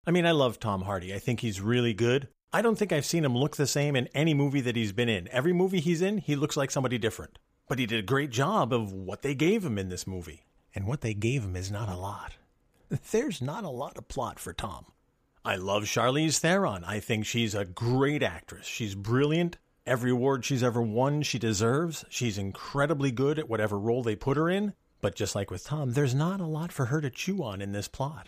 I mean, I love Tom Hardy. I think he's really good. I don't think I've seen him look the same in any movie that he's been in. Every movie he's in, he looks like somebody different. But he did a great job of what they gave him in this movie. And what they gave him is not a lot. There's not a lot of plot for Tom. I love Charlize Theron. I think she's a great actress. She's brilliant. Every award she's ever won, she deserves. She's incredibly good at whatever role they put her in. But just like with Tom, there's not a lot for her to chew on in this plot.